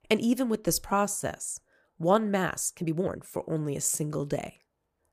and even with this process, one mask can be worn for only a single day.